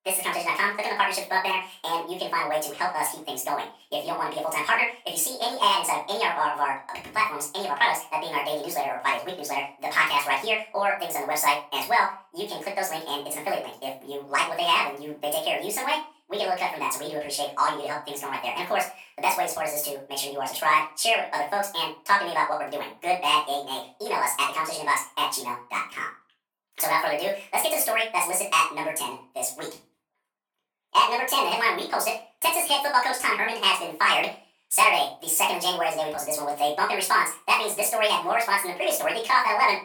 this is the conversation.com click on the partnerships banner and you can find a way to help us keep things going. If you don't want to be a full-time partner, if you see any ad inside of any of our, of our p- platforms, any of our products, that being our daily newsletter or Friday's week newsletter, the podcast right here, or things on the website as well, you can click those link and it's an affiliate link. If you like what they have and you they take care of you some way, we get a little cut from that, so we do appreciate all you do to help things going right there, and of course. The best way you support us is to make sure you are subscribed, share with other folks, and talk to me about what we're doing. Good, bad, yay, nay. Email us at the conversation inbox at gmail.com. So, without further ado, let's get to the story that's listed at number 10 this week. At number 10, the headline we posted Texas head football coach Tom Herman has been fired. Saturday, the 2nd of January, is the day we posted this one with a bump in response. That means this story had more response than the previous story. They cut off at 11,